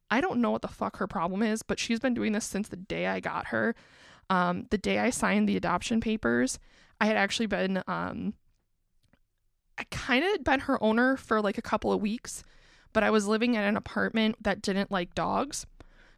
I don't know what the fuck her problem is, but she's been doing this since the day I got her. Um, the day I signed the adoption papers, I had actually been um I kind of been her owner for like a couple of weeks, but I was living in an apartment that didn't like dogs.